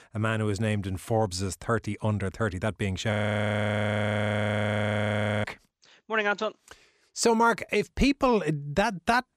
a man who is named in Forbes' as 30 Under 30, that being Chef Mark. Morning, Anton. So, Mark, if people that, that